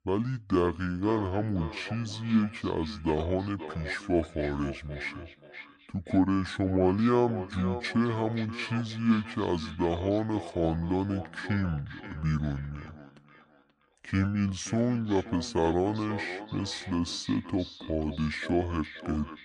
ولی دقیقا همون چیزیه که از دهان پیشوا خارج میشه. تو کره شمالی هم جوچه همون چیزیه که از دهان خاندان کیم بیرون میاد. کیم ایل و پسرانش مثل سه تا پادشاه